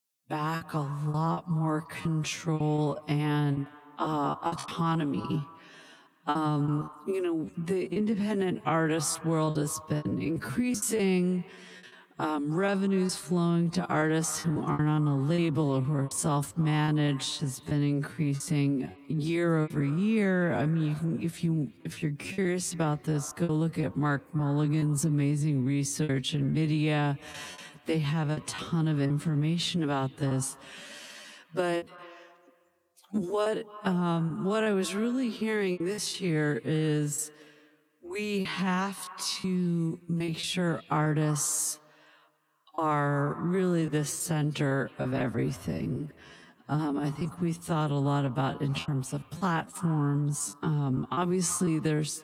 back a lot more control and uh, autonomy. Um, you know the independent artist world has been increasing. Um, revenues flowing to artists who aren't on a label or who are self managed has been increasing year over year. I mean, you can, if you if you're curious about this, go look at Mark Mulligan's amazing research in Media. They have a ton of information about this. But what um, what I was really hearing this year is we have to make sure artists. Are really the center of everything. Um, I think we thought a lot about in terms of platforms. Um, obviously, there's